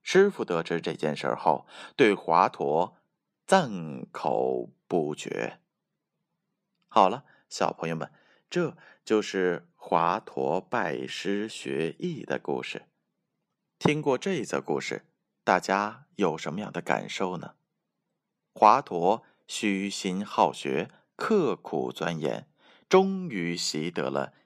师傅得知这件事后，对华佗赞口不绝。好了，小朋友们，这就是华佗拜师学艺的故事。听过这则故事。大家有什么样的感受呢？华佗虚心好学，刻苦钻研，终于习得